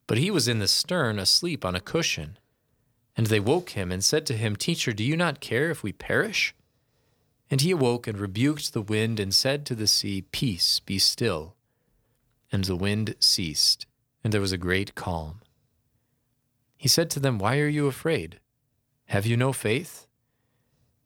But he was in the stern, asleep on a cushion. And they woke him and said to him, Teacher, do you not care if we perish? And he awoke and rebuked the wind and said to the sea, Peace, be still. And the wind ceased, and there was a great calm. He said to them, Why are you afraid? Have you no faith?